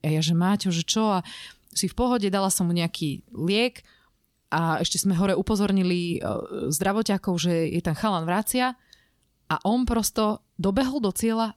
ja, že Máťo, že čo? A si v pohode, dala som mu nejaký liek a ešte sme hore upozornili zdravoťakov, že je tam chalan vracia a on prosto dobehol do cieľa